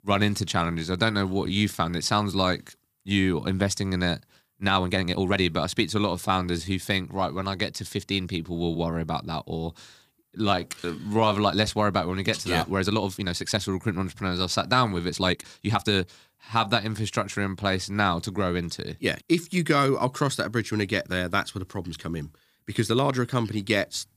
run into challenges. I don't know what you found. It sounds like you are investing in it. Now and getting it all ready, but I speak to a lot of founders who think, right, when I get to 15 people, we'll worry about that, or like rather like less worry about it when we get to yeah. that. Whereas a lot of you know successful recruitment entrepreneurs I've sat down with, it's like you have to have that infrastructure in place now to grow into. Yeah, if you go, I'll cross that bridge when I get there. That's where the problems come in, because the larger a company gets,